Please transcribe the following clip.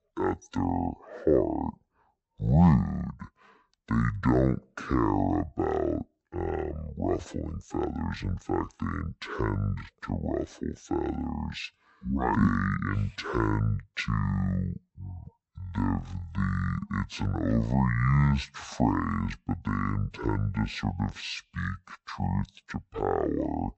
at their heart rude they don't care about um, ruffling feathers in fact they intend to ruffle feathers right. they intend to the the it's an overused phrase but they intend to sort of speak truth to power